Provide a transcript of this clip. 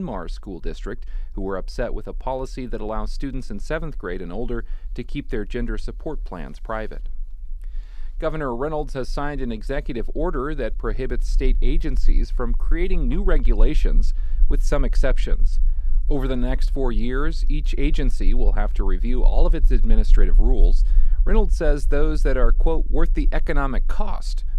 School District who were upset with a policy that allows students in 7th grade and older to keep their gender support plans private. Governor Reynolds has signed an executive order that prohibits state agencies from creating new regulations with some exceptions. Over the next four years, each agency will have to review all of its administrative rules. Reynolds says those that are, quote, worth the economic cost